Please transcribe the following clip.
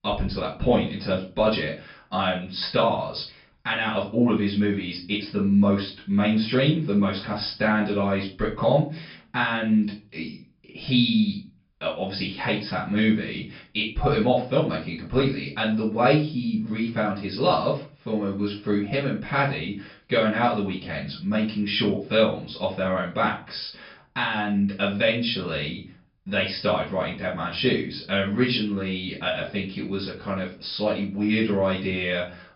up until that point in terms of budget and um, stars and out of all of his movies it's the most mainstream the most kind of standardized britcom and he obviously hates that movie it put him off filmmaking completely and the way he refound his love film was through him and paddy going out at the weekends making short films off their own backs and eventually they started writing dead man's shoes and originally i think it was a kind of slightly weirder idea